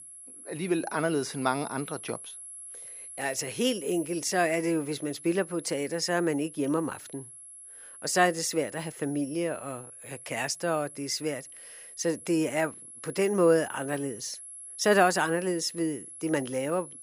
alligevel anderledes end mange andre jobs? Ja, altså helt enkelt, så er det jo, hvis man spiller på et teater, så er man ikke hjemme om aftenen. Og så er det svært at have familie og have kærester, og det er svært. Så det er på den måde anderledes. Så er det også anderledes ved det, man laver,